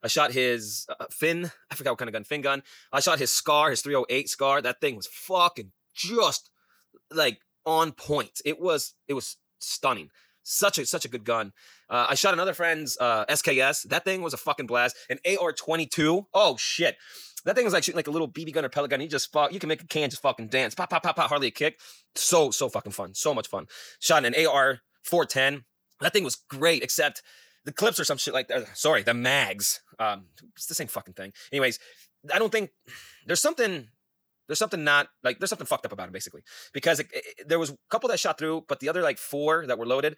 I shot his uh, Finn, I forgot what kind of gun, Finn gun. I shot his SCAR, his 308 SCAR. That thing was fucking just like on point. It was, it was stunning. Such a, such a good gun. Uh, I shot another friend's uh, SKS. That thing was a fucking blast. An AR-22. Oh shit. That thing is like shooting like a little BB gun or pellet gun. You just fuck you can make a can just fucking dance. Pop pop pop pop. Hardly a kick. So, so fucking fun. So much fun. Shot an AR410. That thing was great, except the clips or some shit like that. Sorry, the mags. Um it's the same fucking thing anyways i don't think there's something there's something not like there's something fucked up about him basically because it, it, there was a couple that shot through but the other like four that were loaded